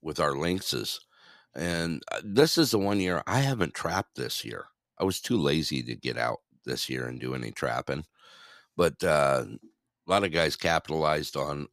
with our lynxes, and this is the one year I haven't trapped this year. I was too lazy to get out this year and do any trapping, but uh a lot of guys capitalized on